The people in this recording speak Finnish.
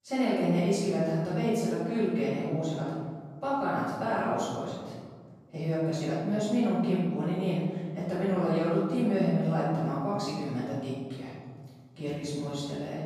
Sen jälkeen he iskivät häntä veitsellä kylkeen ja huusivat, pakanat, vääräuskoiset! He hyökkäsivät myös minun kimppuuni niin, että minulle jouduttiin myöhemmin laittamaan 20 tikkiä. Kirkis muistelee